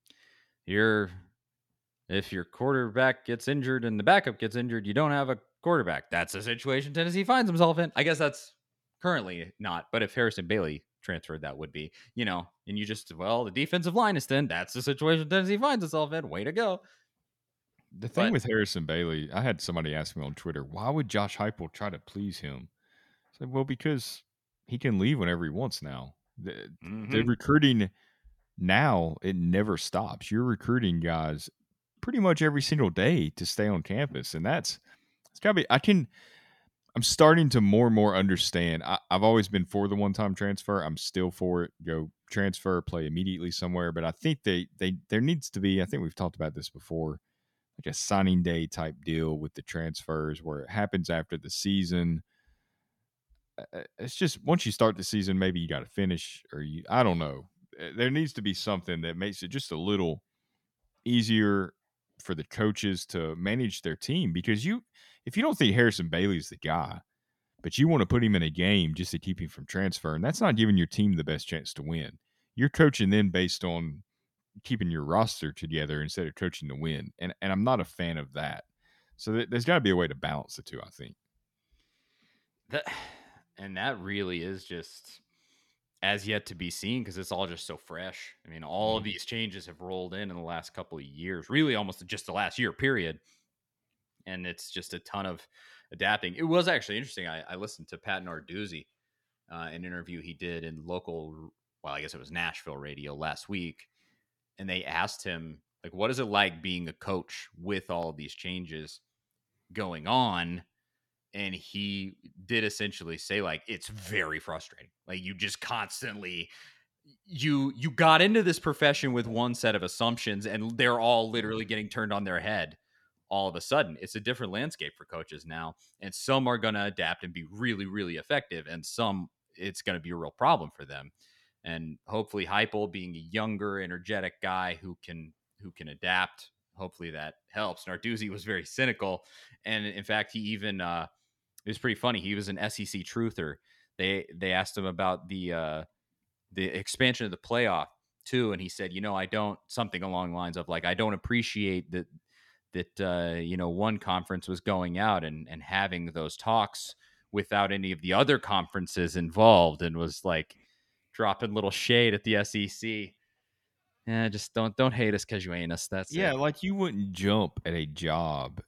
you're if your quarterback gets injured and the backup gets injured you don't have a quarterback that's a situation Tennessee finds himself in i guess that's currently not but if Harrison Bailey Transferred that would be, you know, and you just well the defensive line is thin. That's the situation he finds himself in. Way to go. The thing but- with Harrison Bailey, I had somebody ask me on Twitter, why would Josh Heupel try to please him? I said, well, because he can leave whenever he wants now. The, mm-hmm. the recruiting now it never stops. You're recruiting guys pretty much every single day to stay on campus, and that's it's gotta be. I can i'm starting to more and more understand I, i've always been for the one time transfer i'm still for it go transfer play immediately somewhere but i think they, they there needs to be i think we've talked about this before like a signing day type deal with the transfers where it happens after the season it's just once you start the season maybe you gotta finish or you i don't know there needs to be something that makes it just a little easier for the coaches to manage their team because you if you don't think Harrison Bailey's the guy, but you want to put him in a game just to keep him from transferring, that's not giving your team the best chance to win. You're coaching them based on keeping your roster together instead of coaching to win, and, and I'm not a fan of that. So th- there's got to be a way to balance the two. I think the, and that really is just as yet to be seen because it's all just so fresh. I mean, all mm-hmm. of these changes have rolled in in the last couple of years, really, almost just the last year period and it's just a ton of adapting it was actually interesting i, I listened to pat Narduzzi, uh an interview he did in local well i guess it was nashville radio last week and they asked him like what is it like being a coach with all of these changes going on and he did essentially say like it's very frustrating like you just constantly you you got into this profession with one set of assumptions and they're all literally getting turned on their head all of a sudden it's a different landscape for coaches now. And some are gonna adapt and be really, really effective. And some it's gonna be a real problem for them. And hopefully Hypel being a younger, energetic guy who can who can adapt, hopefully that helps. Narduzzi was very cynical. And in fact he even uh it was pretty funny. He was an SEC truther. They they asked him about the uh the expansion of the playoff too and he said, you know, I don't something along the lines of like I don't appreciate the that uh, you know, one conference was going out and, and having those talks without any of the other conferences involved, and was like dropping little shade at the SEC. Yeah, just don't don't hate us because you ain't us. That's yeah. It. Like you wouldn't jump at a job